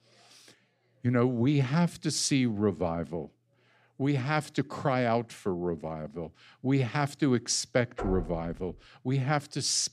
You know, we have to see revival. We have to cry out for revival. We have to expect revival. We have to